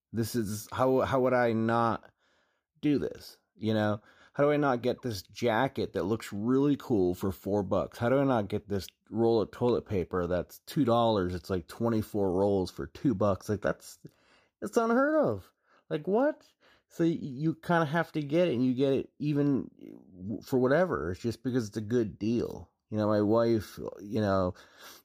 This is how, how would I not do this? You know? How do I not get this jacket that looks really cool for four bucks how do I not get this roll of toilet paper that's two dollars it's like twenty four rolls for two bucks like that's it's unheard of like what so you, you kind of have to get it and you get it even for whatever it's just because it's a good deal you know my wife you know